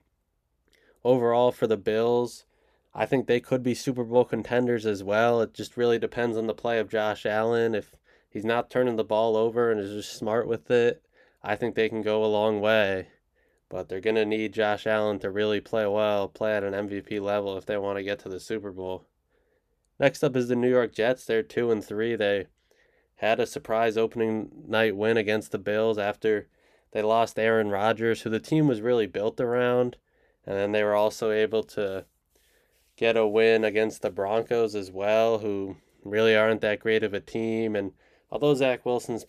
overall for the Bills, I think they could be Super Bowl contenders as well. It just really depends on the play of Josh Allen. If he's not turning the ball over and is just smart with it, I think they can go a long way. But they're gonna need Josh Allen to really play well, play at an MVP level, if they want to get to the Super Bowl. Next up is the New York Jets. They're two and three. They had a surprise opening night win against the bills after they lost aaron rodgers who the team was really built around and then they were also able to get a win against the broncos as well who really aren't that great of a team and although zach wilson's